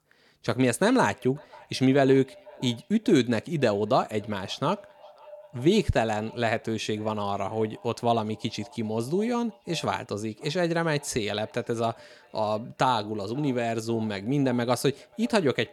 Csak mi ezt nem látjuk, és mivel ők így ütődnek ide-oda egymásnak, Végtelen lehetőség van arra, hogy ott valami kicsit kimozduljon, és változik. És egyre megy egy tett ez a, a tágul az univerzum, meg minden, meg az, hogy itt hagyok egy